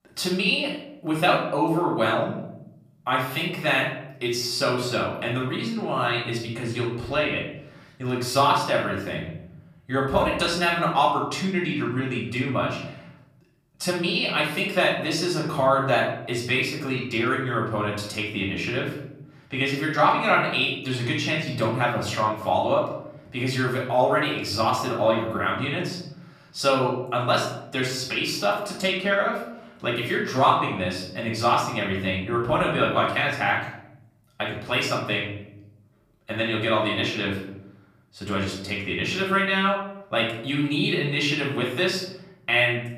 to me, without overwhelm, I think that it's so so. And the reason why is because you'll play it, you'll exhaust everything. Your opponent doesn't have an opportunity to really do much. To me, I think that this is a card that is basically daring your opponent to take the initiative. Because if you're dropping it on eight, there's a good chance you don't have a strong follow up because you've already exhausted all your ground units. So, unless there's space stuff to take care of, like if you're dropping this and exhausting everything, your opponent will be like, Well, I can't attack. I could play something, and then you'll get all the initiative. So, do I just take the initiative right now? Like, you need initiative with this, and